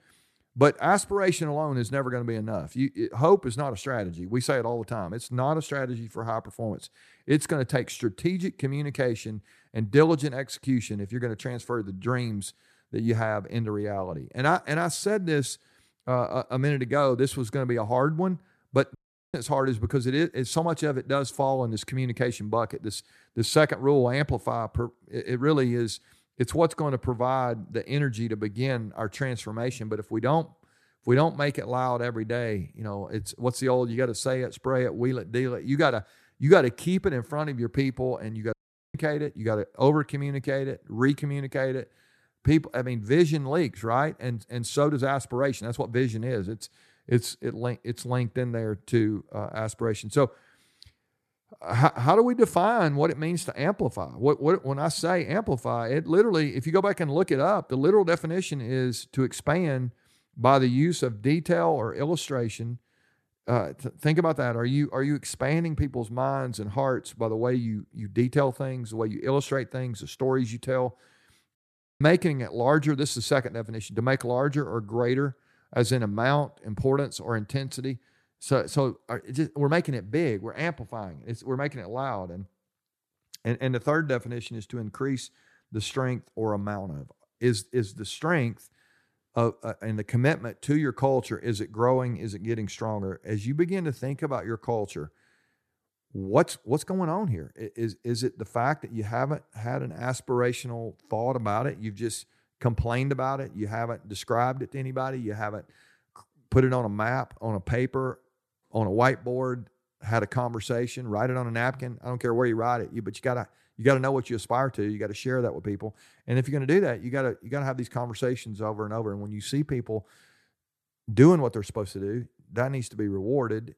but aspiration alone is never going to be enough you, it, hope is not a strategy we say it all the time it's not a strategy for high performance it's going to take strategic communication and diligent execution if you're going to transfer the dreams that you have into reality and i and I said this uh, a minute ago this was going to be a hard one but reason it's hard is because it's so much of it does fall in this communication bucket this, this second rule amplify per, it really is it's what's going to provide the energy to begin our transformation. But if we don't, if we don't make it loud every day, you know, it's what's the old? You got to say it, spray it, wheel it, deal it. You got to, you got to keep it in front of your people, and you got communicate it. You got to over communicate it, re communicate it. People, I mean, vision leaks, right? And and so does aspiration. That's what vision is. It's it's it link, it's linked in there to uh, aspiration. So. How do we define what it means to amplify? What, what, when I say amplify, it literally, if you go back and look it up, the literal definition is to expand by the use of detail or illustration. Uh, th- think about that. Are you, are you expanding people's minds and hearts by the way you, you detail things, the way you illustrate things, the stories you tell? making it larger? This is the second definition to make larger or greater, as in amount, importance, or intensity. So so just, we're making it big we're amplifying it it's, we're making it loud and, and and the third definition is to increase the strength or amount of is is the strength of uh, and the commitment to your culture is it growing is it getting stronger as you begin to think about your culture what's what's going on here is is it the fact that you haven't had an aspirational thought about it you've just complained about it you haven't described it to anybody you haven't put it on a map on a paper on a whiteboard, had a conversation, write it on a napkin, I don't care where you write it you but you got to you got to know what you aspire to, you got to share that with people. And if you're going to do that, you got to you got to have these conversations over and over and when you see people doing what they're supposed to do, that needs to be rewarded